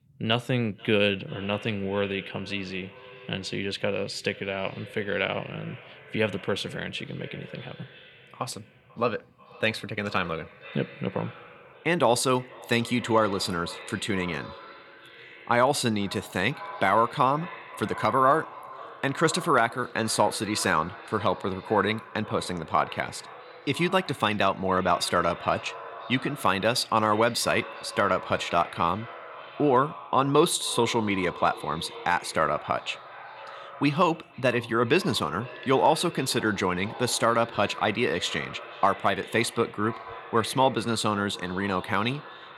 nothing good or nothing worthy comes easy, and so you just gotta stick it out and figure it out. And if you have the perseverance, you can make anything happen. Awesome. Love it. Thanks for taking the time, Logan. Yep, no problem. And also, thank you to our listeners for tuning in. I also need to thank Bauercom for the cover art, and Christopher Racker and Salt City Sound for help with recording and posting the podcast. If you'd like to find out more about Startup Hutch, you can find us on our website, startuphutch.com, or on most social media platforms at Startup Hutch. We hope that if you're a business owner, you'll also consider joining the Startup Hutch Idea Exchange our private Facebook group where small business owners in Reno County